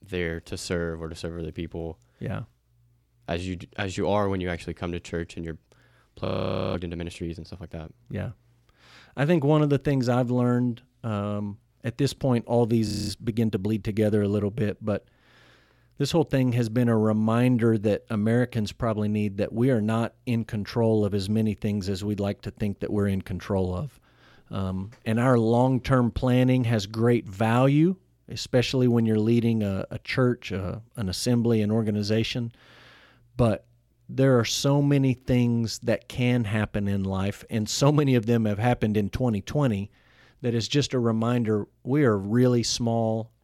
there to serve or to serve other people. Yeah. As you, as you are when you actually come to church and you're plugged into ministries and stuff like that. Yeah. I think one of the things I've learned, um, at this point, all these begin to bleed together a little bit, but this whole thing has been a reminder that Americans probably need that we are not in control of as many things as we'd like to think that we're in control of. Um, and our long term planning has great value, especially when you're leading a, a church, a, an assembly, an organization. But there are so many things that can happen in life, and so many of them have happened in 2020. That is just a reminder we are really small